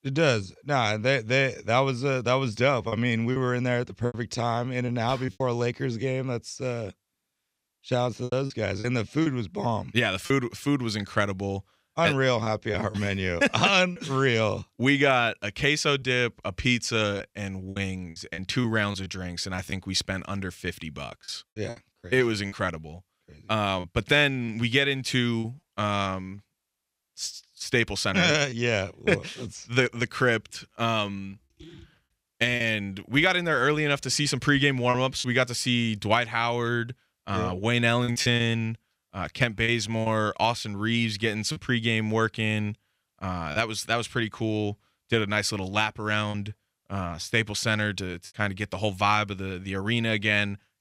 it does no nah, they they that was uh, that was dope i mean we were in there at the perfect time in and out before a lakers game that's uh shout out to those guys and the food was bomb yeah the food food was incredible Unreal and- happy hour menu. Unreal. We got a queso dip, a pizza, and wings, and two rounds of drinks, and I think we spent under fifty bucks. Yeah, crazy. it was incredible. Um, but then we get into Staples Center. Yeah, the the crypt, and we got in there early enough to see some pregame warm-ups. We got to see Dwight Howard, Wayne Ellington. Uh, Kent baysmore Austin Reeves, getting some pregame work in. Uh, that was that was pretty cool. Did a nice little lap around uh Staples Center to to kind of get the whole vibe of the the arena again.